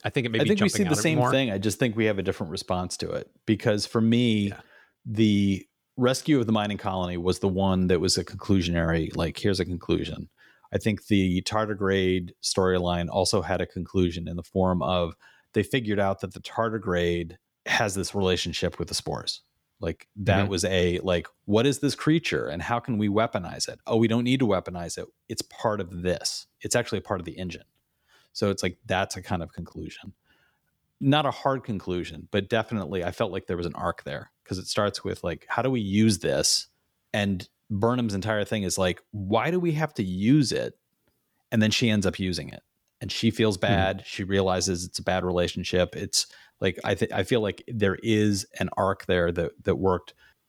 I think it maybe. I think we see the same more. thing. I just think we have a different response to it because for me, yeah. the rescue of the mining colony was the one that was a conclusionary. Like here's a conclusion. I think the tardigrade storyline also had a conclusion in the form of they figured out that the tardigrade has this relationship with the spores. Like, that mm-hmm. was a like, what is this creature and how can we weaponize it? Oh, we don't need to weaponize it. It's part of this, it's actually a part of the engine. So, it's like, that's a kind of conclusion. Not a hard conclusion, but definitely, I felt like there was an arc there because it starts with like, how do we use this? And Burnham's entire thing is like, why do we have to use it? And then she ends up using it and she feels bad mm-hmm. she realizes it's a bad relationship it's like i think i feel like there is an arc there that that worked